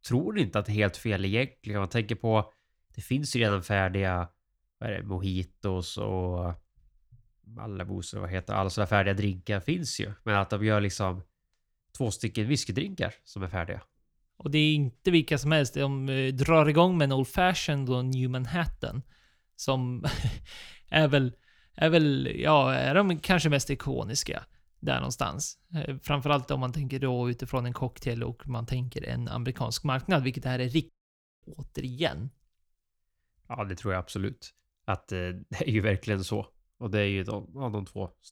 tror inte att det är helt fel egentligen. jag tänker på, det finns ju redan färdiga, vad är det, mojitos och alla bostäder, vad heter det? alla färdiga drinkar finns ju men att de gör liksom. Två stycken whiskydrinkar som är färdiga. Och det är inte vilka som helst. De drar igång med en old fashioned och New Manhattan som är väl, är väl ja, är de kanske mest ikoniska där någonstans? framförallt om man tänker då utifrån en cocktail och man tänker en amerikansk marknad, vilket det här är riktad återigen. Ja, det tror jag absolut att det är ju verkligen så. Och det är ju de, de två